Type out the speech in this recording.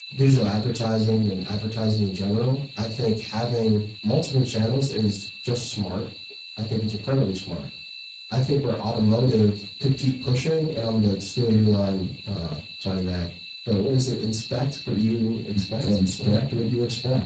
digital advertising and advertising in general, I think having multiple channels is just smart. I think it's incredibly smart. I think where automotive could keep pushing, and I'm going to steal your line, uh, Johnny Mack. The, what is it inspect what you expect? Inspect what you